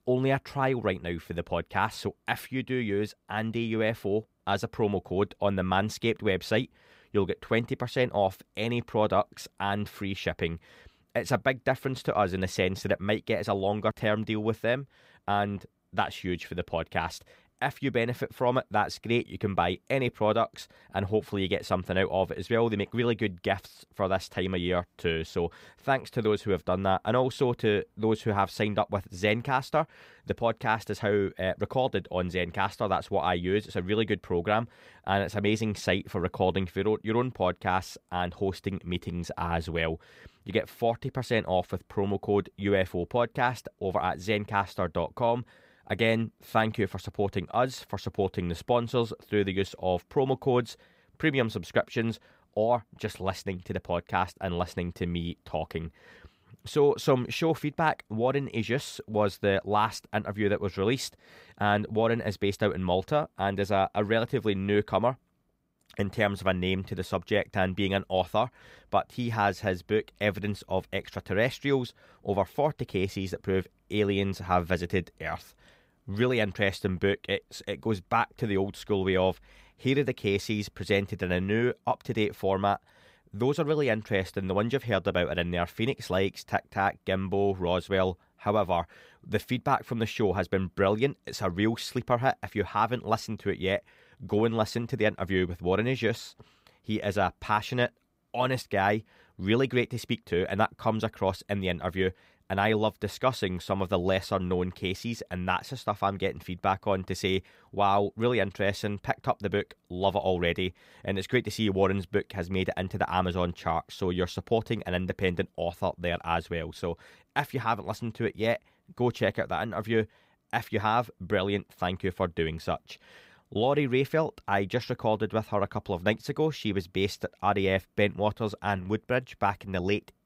only a trial right now for the podcast, so if you do use ANDY UFO as a promo code on the Manscaped website, you'll get 20% off any products and free shipping. It's a big difference to us in the sense that it might get us a longer term deal with them and that's huge for the podcast if you benefit from it that's great you can buy any products and hopefully you get something out of it as well they make really good gifts for this time of year too so thanks to those who have done that and also to those who have signed up with zencaster the podcast is how uh, recorded on zencaster that's what i use it's a really good program and it's an amazing site for recording for your own podcasts and hosting meetings as well you get 40% off with promo code ufo podcast over at zencaster.com again, thank you for supporting us, for supporting the sponsors through the use of promo codes, premium subscriptions, or just listening to the podcast and listening to me talking. so some show feedback. warren ajus was the last interview that was released, and warren is based out in malta and is a, a relatively newcomer in terms of a name to the subject and being an author. but he has his book, evidence of extraterrestrials, over 40 cases that prove aliens have visited earth. Really interesting book. It's, it goes back to the old school way of here are the cases presented in a new up to date format. Those are really interesting. The ones you've heard about are in there Phoenix Likes, Tic Tac, Gimbo, Roswell. However, the feedback from the show has been brilliant. It's a real sleeper hit. If you haven't listened to it yet, go and listen to the interview with Warren Azuse. He is a passionate, honest guy, really great to speak to, and that comes across in the interview. And I love discussing some of the lesser known cases, and that's the stuff I'm getting feedback on to say, wow, really interesting. Picked up the book, love it already. And it's great to see Warren's book has made it into the Amazon charts. So you're supporting an independent author there as well. So if you haven't listened to it yet, go check out that interview. If you have, brilliant, thank you for doing such. Laurie Rayfelt, I just recorded with her a couple of nights ago. She was based at RAF Bentwaters and Woodbridge back in the late